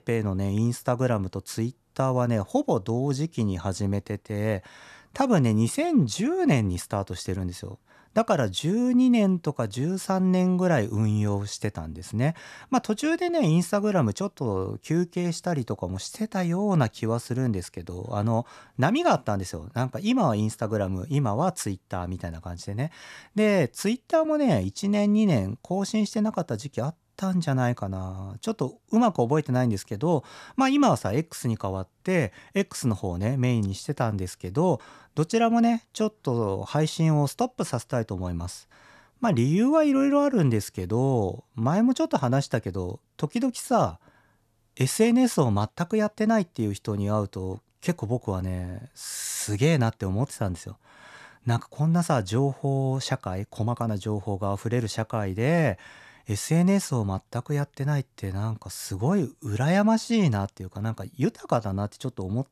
ペイの、ね、インスタグラムとツイッターはねほぼ同時期に始めてて多分ね2010年にスタートしてるんですよ。だから12年とか13年ぐらい運用してたんですね。まあ途中でね、インスタグラムちょっと休憩したりとかもしてたような気はするんですけど、あの、波があったんですよ。なんか今はインスタグラム、今はツイッターみたいな感じでね。で、ツイッターもね、1年2年更新してなかった時期あったたんじゃなないかなちょっとうまく覚えてないんですけどまあ今はさ X に変わって X の方をねメインにしてたんですけどどちらもねちょっと配信をストップさせたいと思いますまあ理由はいろいろあるんですけど前もちょっと話したけど時々さ SNS を全くやってないっていう人に会うと結構僕はねすげえなって思ってたんですよなんかこんなさ情報社会細かな情報があふれる社会で SNS を全くやってないってなんかすごい羨ましいなっていうかなんか豊かだなってちょっと思